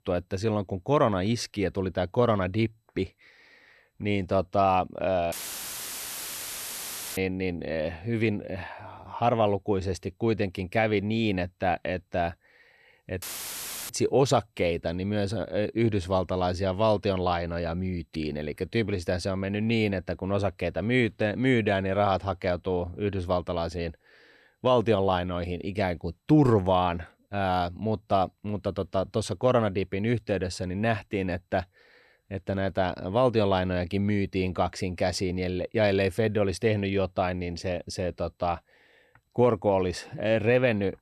että silloin kun korona iski ja tuli tämä koronadippi, niin tota, niin, niin hyvin harvalukuisesti kuitenkin kävi niin, että, että, että paitsi osakkeita, niin myös yhdysvaltalaisia valtionlainoja myytiin, eli tyypillisesti se on mennyt niin, että kun osakkeita myydään, niin rahat hakeutuu yhdysvaltalaisiin valtionlainoihin ikään kuin turvaan, Ää, mutta tuossa mutta tota, koronadipin yhteydessä niin nähtiin, että, että näitä valtionlainojakin myytiin kaksin käsiin, ja ellei Fed olisi tehnyt jotain, niin se, se tota, korko olisi revennyt